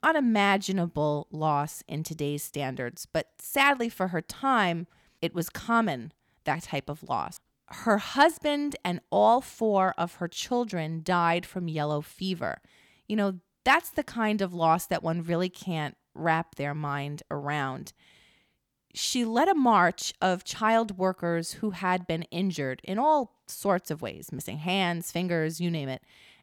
unimaginable loss in today's standards, but sadly for her time, it was common that type of loss. Her husband and all four of her children died from yellow fever. You know, that's the kind of loss that one really can't wrap their mind around. She led a march of child workers who had been injured in all sorts of ways, missing hands, fingers, you name it.